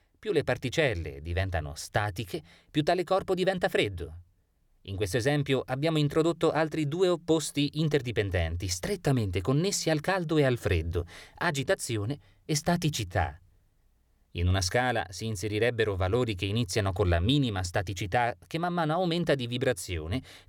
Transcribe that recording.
Più le particelle diventano statiche, più tale corpo diventa freddo. In questo esempio abbiamo introdotto altri due opposti interdipendenti, strettamente connessi al caldo e al freddo, agitazione e staticità. In una scala si inserirebbero valori che iniziano con la minima staticità che man mano aumenta di vibrazione